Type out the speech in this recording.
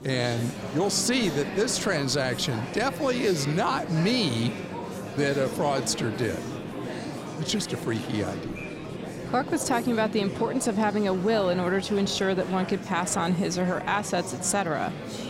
and you'll see that this transaction definitely is not me that a fraudster did. That's just a freaky idea. Clark was talking about the importance of having a will in order to ensure that one could pass on his or her assets, etc.,